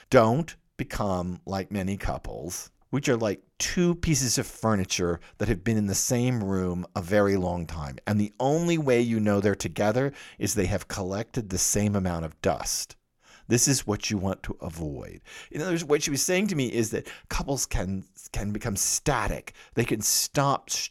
don't become like many couples, which are like two pieces of furniture that have been in the same room a very long time. And the only way you know they're together is they have collected the same amount of dust. This is what you want to avoid. In other words, what she was saying to me is that couples can can become static. They can stop